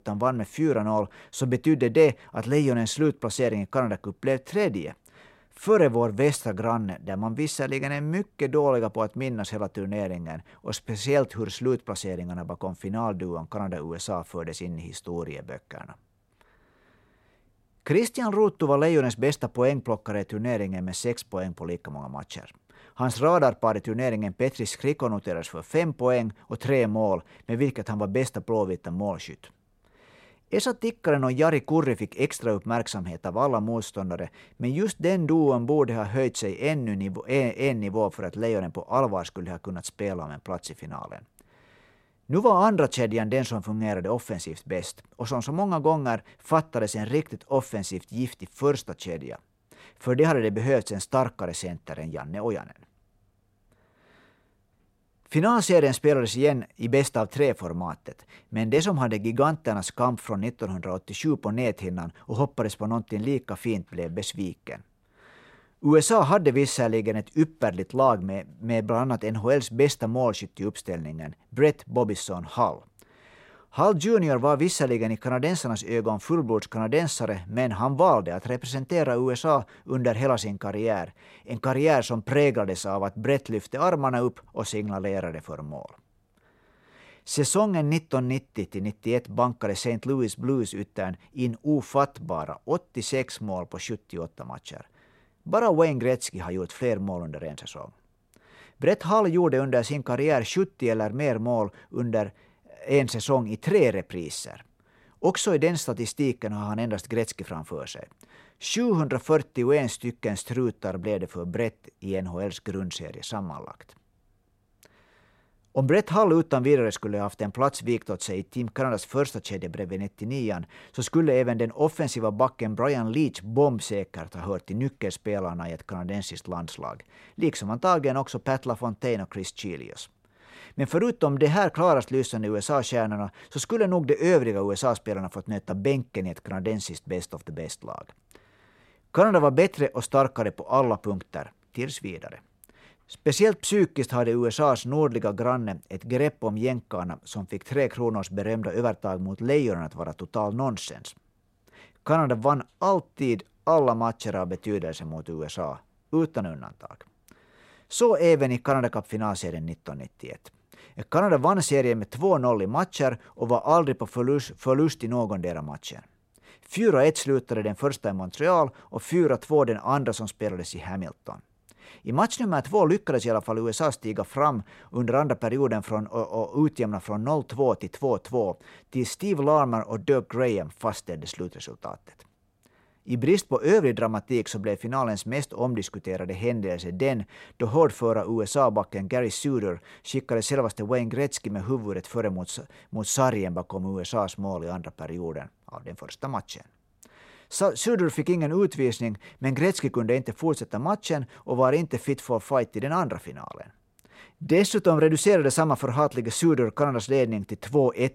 vann med 4-0 så betydde det att Lejonens slutplacering i Canada Cup blev tredje. Före vår västra granne, där man visserligen är mycket dåliga på att minnas hela turneringen, och speciellt hur slutplaceringarna bakom finalduon Kanada-USA fördes in i historieböckerna. Christian Ruttu var Lejonens bästa poängplockare i turneringen med 6 poäng på lika många matcher. Hans radarpar i turneringen, Petris Krikko, för 5 poäng och 3 mål, med vilket han var bästa blåvita målskytt. Esa Tickaren och Jari Kurri fick extra uppmärksamhet av alla motståndare, men just den duon borde ha höjt sig ännu nivå, en, en nivå för att Lejonen på allvar skulle ha kunnat spela med en plats i finalen. Nu var andra kedjan den som fungerade offensivt bäst, och som så många gånger fattades en riktigt offensivt gift i första kedja För det hade det behövts en starkare center än Janne Ojanen. Finalserien spelades igen i bästa av tre-formatet, men det som hade giganternas kamp från 1987 på näthinnan och hoppades på någonting lika fint blev besviken. USA hade visserligen ett ypperligt lag med, med bland annat NHLs bästa målskytt i uppställningen, Brett Bobison Hall. Hall Jr var visserligen i kanadensarnas ögon fullblodskanadensare, men han valde att representera USA under hela sin karriär. En karriär som präglades av att Brett lyfte armarna upp och signalerade för mål. Säsongen 1990 91 bankade St. Louis Blues-yttern in ofattbara 86 mål på 78 matcher. Bara Wayne Gretzky har gjort fler mål under en säsong. Brett Hall gjorde under sin karriär 70 eller mer mål under en säsong i tre repriser. Också i den statistiken har han endast Gretzky framför sig. 741 stycken strutar blev det för Brett i NHLs grundserie sammanlagt. Om Brett Hall utan vidare skulle haft en plats åt sig i Team Kanadas förstakedja bredvid 99 så skulle även den offensiva backen Brian Leach bombsäkert ha hört till nyckelspelarna i ett kanadensiskt landslag, liksom antagligen också Pat LaFontaine och Chris Chilius. Men förutom det här klarast lysande USA-stjärnorna så skulle nog de övriga USA-spelarna fått nöta bänken i ett kanadensiskt Best of the Best-lag. Kanada var bättre och starkare på alla punkter, tills vidare. Speciellt psykiskt hade USAs nordliga granne ett grepp om jänkarna som fick Tre Kronors berömda övertag mot Lejonen att vara total nonsens. Kanada vann alltid alla matcher av betydelse mot USA, utan undantag. Så även i Canada Cup-finalserien 1991. Kanada vann serien med 2-0 i matcher och var aldrig på förlust, förlust i någon deras matchen. 4-1 slutade den första i Montreal och 4-2 den andra som spelades i Hamilton. I match nummer två lyckades i alla fall USA stiga fram under andra perioden från, och, och utjämna från 0-2 till 2-2 tills Steve Larmer och Doug Graham fastställde slutresultatet. I brist på övrig dramatik så blev finalens mest omdiskuterade händelse den då hårdföra USA-backen Gary Suder skickade till Wayne Gretzky med huvudet före mot sargen bakom USAs mål i andra perioden av den första matchen. Suder fick ingen utvisning, men Gretzky kunde inte fortsätta matchen och var inte fit for fight i den andra finalen. Dessutom reducerade samma förhatlige Suder Kanadas ledning